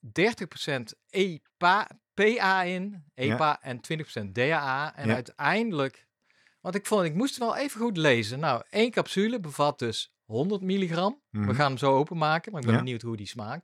30% EPA PA in. EPA ja. en 20% DHA. En ja. uiteindelijk, want ik vond, ik moest het wel even goed lezen. Nou, één capsule bevat dus 100 milligram. Mm-hmm. We gaan hem zo openmaken, maar ik ben ja. benieuwd hoe die